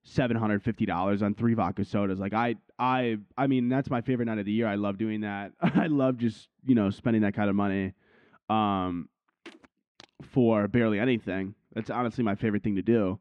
seven hundred fifty dollars on three vodka sodas. Like I I I mean, that's my favorite night of the year. I love doing that. I love just you know spending that kind of money um, for barely anything. That's honestly my favorite thing to do.